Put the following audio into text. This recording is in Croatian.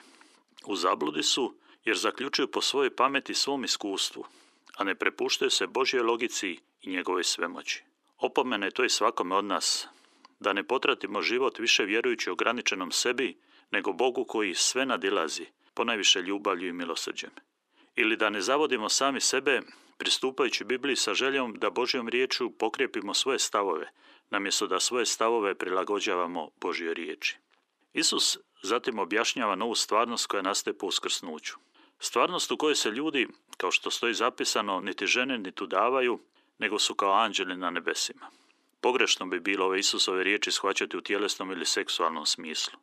U zabludi su jer zaključuju po svojoj pameti svom iskustvu, a ne prepuštaju se Božjoj logici i njegove svemoći. Opomene je to i svakome od nas da ne potratimo život više vjerujući ograničenom sebi nego Bogu koji sve nadilazi ponajviše ljubavlju i milosrđem. Ili da ne zavodimo sami sebe pristupajući Bibliji sa željom da Božjom riječu pokrijepimo svoje stavove, namjesto da svoje stavove prilagođavamo Božjoj riječi. Isus zatim objašnjava novu stvarnost koja nastaje po uskrsnuću. Stvarnost u kojoj se ljudi, kao što stoji zapisano, niti žene niti udavaju, nego su kao anđeli na nebesima. Pogrešno bi bilo ove Isusove riječi shvaćati u tjelesnom ili seksualnom smislu.